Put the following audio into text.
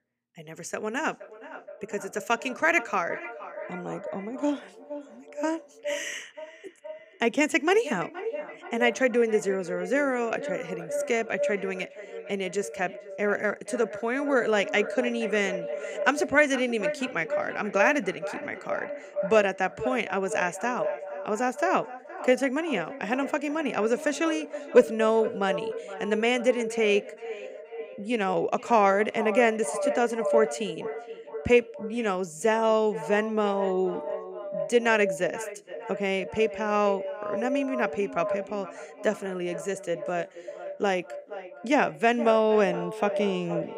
I never set one up because it's a fucking credit card. I'm like, oh my God, oh my God. I can't take money out, and I tried doing the zero zero zero. I tried hitting skip. I tried doing it, and it just kept error, error to the point where like I couldn't even. I'm surprised I didn't even keep my card. I'm glad it didn't keep my card. But at that point, I was asked out. I was asked out. Couldn't take money out. I had no fucking money. I was officially with no money, and the man didn't take you know a card. And again, this is 2014. Pay you know Zelle Venmo did not exist. Okay, PayPal or I not? Mean, maybe not PayPal. PayPal definitely existed, but like, yeah, Venmo and fucking